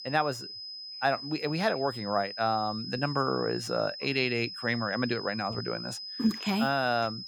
and that was i don't we, we had it working right um the number is 888 uh, kramer i'm gonna do it right now as we're doing this okay um,